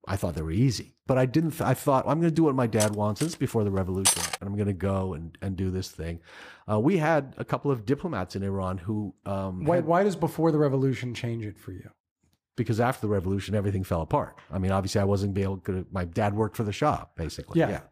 I thought they were easy, but I didn't. Th- I thought well, I'm going to do what my dad wants. This is before the revolution, and I'm going to go and and do this thing. Uh, we had a couple of diplomats in Iran who. Um, why, had- why does before the revolution change it for you? because after the revolution everything fell apart. I mean obviously I wasn't able to... my dad worked for the shop basically. Yeah. yeah.